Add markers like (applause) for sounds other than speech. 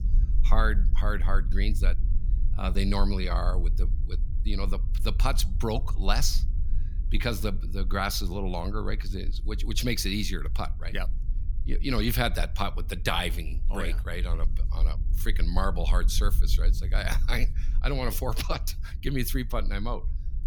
hard, hard, hard greens that uh, they normally are. With the with you know the the putts broke less because the, the grass is a little longer, right? Because which which makes it easier to putt, right? Yeah, you, you know, you've had that putt with the diving oh, break, yeah. right? On a on a freaking marble hard surface, right? It's like I I I don't want a four putt. (laughs) Give me a three putt, and I'm out.